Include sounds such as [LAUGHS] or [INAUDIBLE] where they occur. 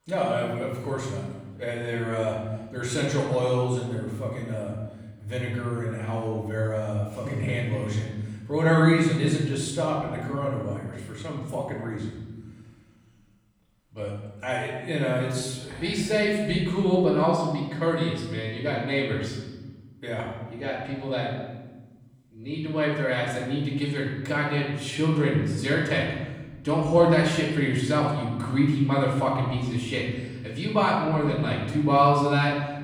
No, of course not. Their uh, their essential oils and their fucking uh, vinegar and aloe vera fucking hand [LAUGHS] lotion for whatever reason isn't just stopping the coronavirus for some fucking reason. But I, you know, it's be safe, be cool, but also be courteous, man. You got neighbors, yeah. You got people that need to wipe their ass. That need to give their goddamn children Zyrtec don't hoard that shit for yourself you greedy motherfucking piece of shit if you bought more than like two bottles of that